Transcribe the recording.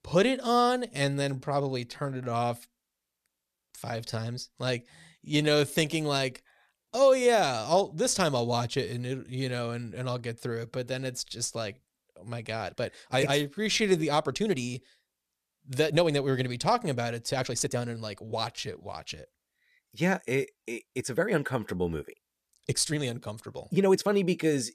put it on and then probably turned it off five times like you know thinking like oh yeah I'll, this time i'll watch it and it, you know and, and i'll get through it but then it's just like oh my god but i it's- i appreciated the opportunity that knowing that we were going to be talking about it to actually sit down and like watch it watch it yeah it, it it's a very uncomfortable movie extremely uncomfortable. You know, it's funny because